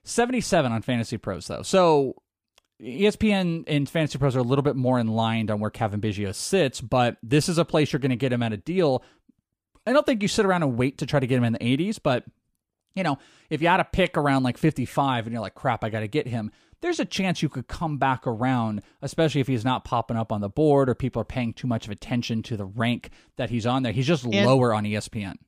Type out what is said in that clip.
77 on fantasy pros though so espn and fantasy pros are a little bit more in line on where kevin biggio sits but this is a place you're going to get him at a deal i don't think you sit around and wait to try to get him in the 80s but you know if you had a pick around like 55 and you're like crap i got to get him there's a chance you could come back around, especially if he's not popping up on the board, or people are paying too much of attention to the rank that he's on there. He's just and, lower on ESPN.